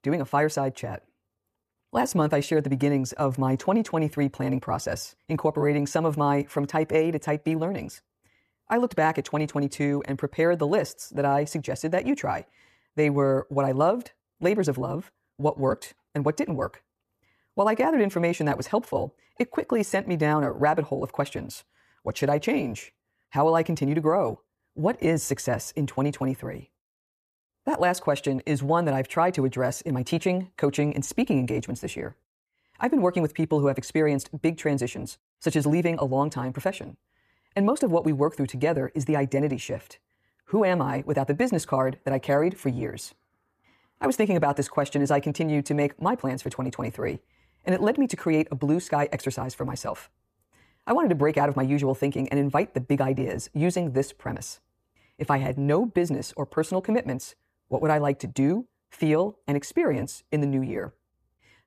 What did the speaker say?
doing a fireside chat. Last month, I shared the beginnings of my 2023 planning process, incorporating some of my from type A to type B learnings. I looked back at 2022 and prepared the lists that I suggested that you try. They were what I loved, labors of love, what worked, and what didn't work. While I gathered information that was helpful, it quickly sent me down a rabbit hole of questions. What should I change? How will I continue to grow? What is success in 2023? That last question is one that I've tried to address in my teaching, coaching, and speaking engagements this year. I've been working with people who have experienced big transitions, such as leaving a long time profession. And most of what we work through together is the identity shift. Who am I without the business card that I carried for years? I was thinking about this question as I continued to make my plans for 2023, and it led me to create a blue sky exercise for myself. I wanted to break out of my usual thinking and invite the big ideas using this premise. If I had no business or personal commitments, what would I like to do, feel, and experience in the new year?